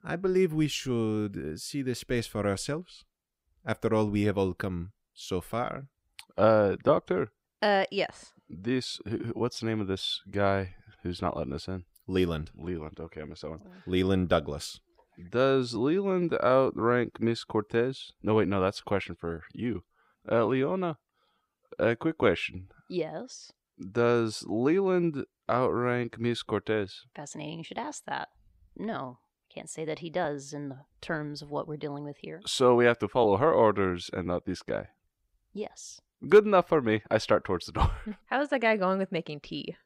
I believe we should see the space for ourselves after all we have all come so far. Uh, doctor? Uh yes. This what's the name of this guy who's not letting us in? Leland. Leland. Okay, I miss that one. Leland Douglas. Does Leland outrank Miss Cortez? No, wait, no. That's a question for you, uh, Leona. A quick question. Yes. Does Leland outrank Miss Cortez? Fascinating. You should ask that. No, can't say that he does in the terms of what we're dealing with here. So we have to follow her orders and not this guy. Yes. Good enough for me. I start towards the door. How is the guy going with making tea?